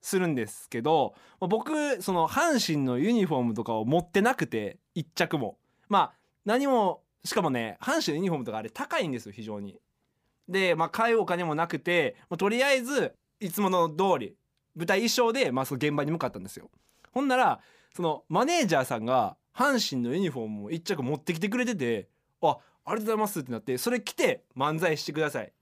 するんですけど僕その阪神のユニフォームとかを持ってなくて1着も。まあ何もしかもね阪神のユニフォームとかあれ高いんですよ非常にでまあ買うお金もなくてまとりあえずいつもの通り舞台衣装でまあその現場に向かったんですよほんならそのマネージャーさんが阪神のユニフォームを1着持ってきてくれててあありがとうございますってなってそれ着て漫才してください